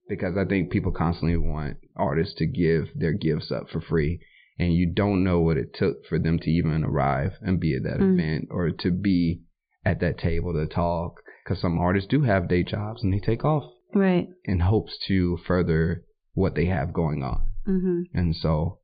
Because I think people constantly want artists to give their gifts up for free. And you don't know what it took for them to even arrive and be at that mm-hmm. event, or to be at that table to talk. Because some artists do have day jobs and they take off, right, in hopes to further what they have going on. Mm-hmm. And so,